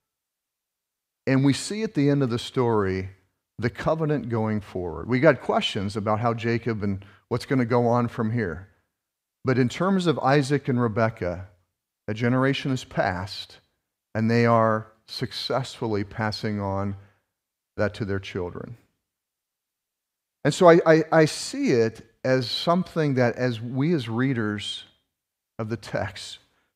and we see at the end of the story the covenant going forward. We got questions about how Jacob and what's going to go on from here. But in terms of Isaac and Rebekah, a generation has passed, and they are successfully passing on that to their children and so I, I, I see it as something that as we as readers of the text